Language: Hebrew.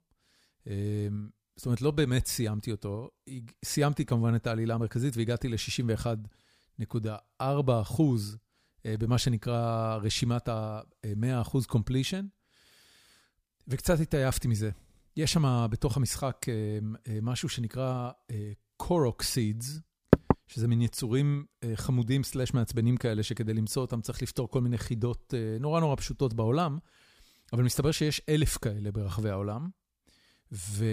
זאת אומרת, לא באמת סיימתי אותו, סיימתי כמובן את העלילה המרכזית והגעתי ל-61.4% אחוז, במה שנקרא רשימת ה-100% אחוז completion, וקצת התעייפתי מזה. יש שם בתוך המשחק משהו שנקרא קורוקסידס, שזה מין יצורים חמודים סלאש מעצבנים כאלה, שכדי למצוא אותם צריך לפתור כל מיני חידות נורא נורא פשוטות בעולם, אבל מסתבר שיש אלף כאלה ברחבי העולם, ו-